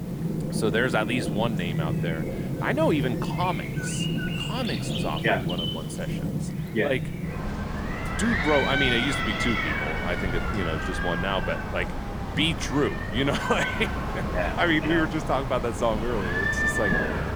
so there's at least one name out there. I know even Comics, Comics was offering one on one sessions. Yeah. Like dude wrote I mean, it used to be two people. I think it, you know, it's just one now, but like be true, you know. Yeah, i mean yeah. we were just talking about that song earlier it's just like